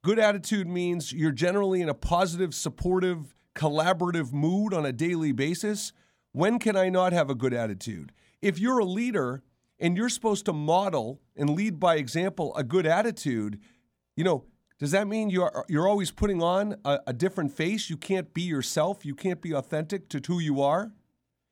good attitude means you're generally in a positive supportive collaborative mood on a daily basis when can i not have a good attitude if you're a leader and you're supposed to model and lead by example a good attitude you know does that mean you're you're always putting on a, a different face you can't be yourself you can't be authentic to who you are